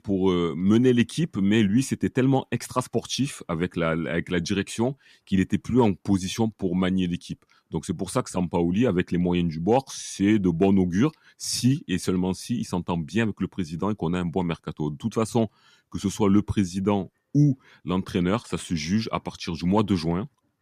pour euh, mener l'équipe, mais lui, c'était tellement extra sportif avec la, avec la direction qu'il n'était plus en position pour manier l'équipe. Donc c'est pour ça que Sampaoli, avec les moyens du bord, c'est de bon augure si et seulement si il s'entend bien avec le président et qu'on a un bon mercato. De toute façon, que ce soit le président ou l'entraîneur, ça se juge à partir du mois de juin,